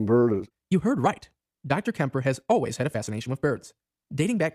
bird. You heard right. Dr. Kemper has always had a fascination with birds. Dating back